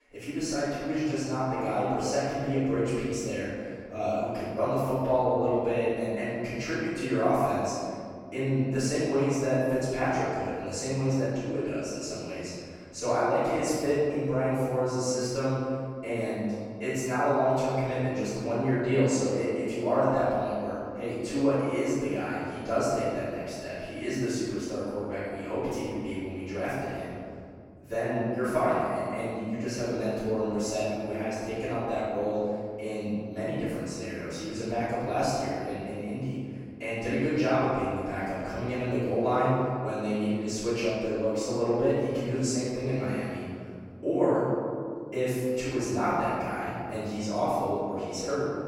if you decide Tua's is just not the guy, Brissett can be a bridge piece there, uh, who can run the football a little bit and and contribute to your offense in the same ways that Fitzpatrick could, in the same ways that Tua does in some ways. So I like his fit in Brian Flores' system and. It's not a long-term commitment, just a one-year deal. So if you are at that point where, hey, Tua is the guy, he does take that next step, he is the superstar quarterback we hoped he would be when we drafted him, then you're fine. And you just have a mentor in Brissette who has taken up that role in many different scenarios. He was a backup last year in, in Indy and did a good job of being the backup, coming in on the goal line when they needed to switch up their looks a little bit. He can do the same thing in Miami or... If two is not that guy and he's awful or he's hurt,